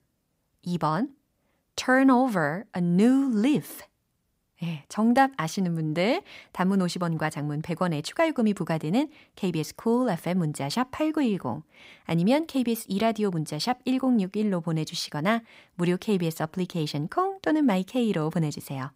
2번, turn over a new leaf. 예, 정답 아시는 분들 단문 50원과 장문 100원의 추가 요금이 부과되는 KBS Cool FM 문자샵 8910 아니면 KBS 이 e 라디오 문자샵 1061로 보내주시거나 무료 KBS 어플리케이션 콩 또는 마이 K로 보내주세요.